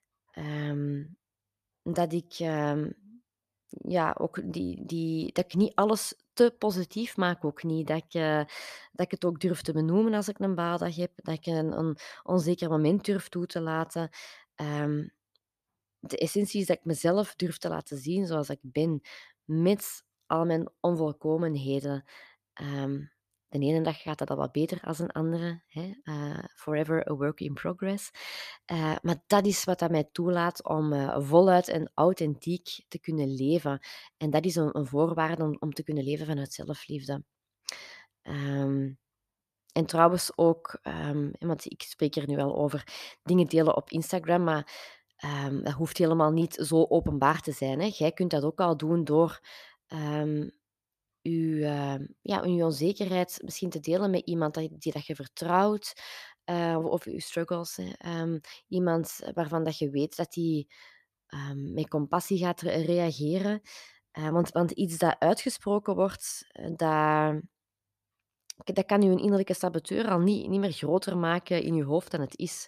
dat ik. Um, ja, ook die, die, dat ik niet alles te positief maak, ook niet. Dat ik, uh, dat ik het ook durf te benoemen als ik een baardag heb. Dat ik een, een onzeker moment durf toe te laten. Um, de essentie is dat ik mezelf durf te laten zien zoals ik ben, met al mijn onvolkomenheden. Um, een ene dag gaat dat al wat beter als een andere. Hè? Uh, forever a work in progress. Uh, maar dat is wat dat mij toelaat om uh, voluit en authentiek te kunnen leven. En dat is een, een voorwaarde om, om te kunnen leven vanuit zelfliefde. Um, en trouwens ook, um, want ik spreek er nu wel over dingen delen op Instagram, maar um, dat hoeft helemaal niet zo openbaar te zijn. Hè? Jij kunt dat ook al doen door. Um, u, ja, uw onzekerheid misschien te delen met iemand die dat je vertrouwt, uh, of uw struggles. Um, iemand waarvan dat je weet dat die um, met compassie gaat reageren. Uh, want, want iets dat uitgesproken wordt, uh, dat, dat kan uw innerlijke saboteur al niet, niet meer groter maken in uw hoofd dan het is.